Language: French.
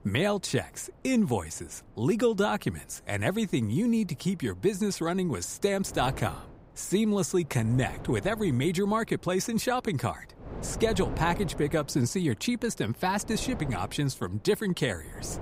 Mail checks, invoices, legal documents, and everything you need to keep your business running with Stamps.com seamlessly connect with every major marketplace and shopping cart. Schedule package pickups and see your cheapest and fastest shipping options from different carriers.